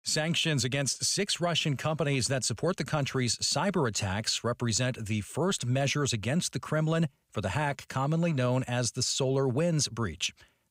Sanctions against six Russian companies that support the country's cyber attacks represent the first measures against the Kremlin for the hack commonly known as the Solar Winds breach.